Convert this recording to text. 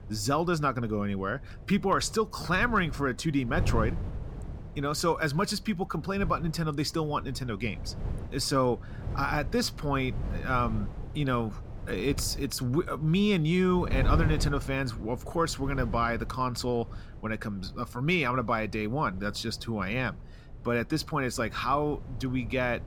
Zelda's not going to go anywhere. People are still clamoring for a 2D Metroid. You know, so as much as people complain about Nintendo, they still want Nintendo games. So uh, at this point, um, you know. It's it's w- me and you and other Nintendo fans. Of course, we're gonna buy the console when it comes. Uh, for me, I'm gonna buy it day one. That's just who I am. But at this point, it's like, how do we get